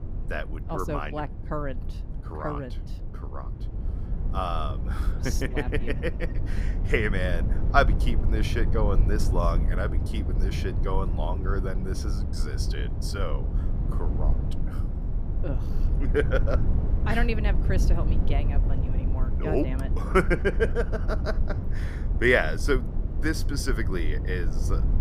that would also remind black you. currant, currant, currant. Um, Slap you. Hey man, I've been keeping this shit going this long, and I've been keeping this shit going longer than this has existed. So, currant. Ugh. I don't even have Chris to help me gang up on you anymore. Nope. God damn it! but yeah, so this specifically is